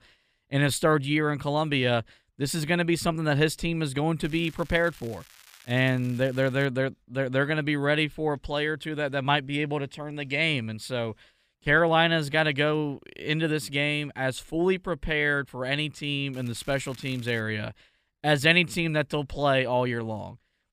in his third year in Columbia this is going to be something that his team is going to be prepared for and they they they they they they're, they're, they're, they're, they're going to be ready for a player or two that that might be able to turn the game and so carolina has got to go into this game as fully prepared for any team in the special teams area as any team that they'll play all year long